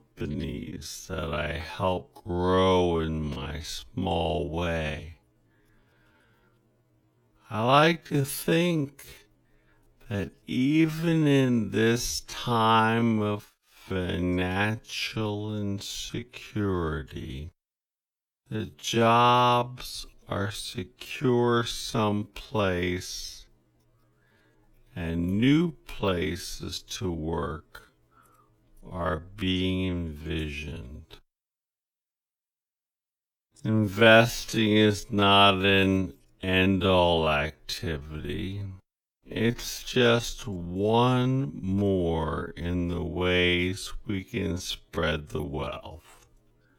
that I help grow in my small way. I like to think. That even in this time of financial insecurity, the jobs are secure someplace and new places to work are being envisioned. Investing is not an end all activity, it's just one more in the ways we can spread the wealth,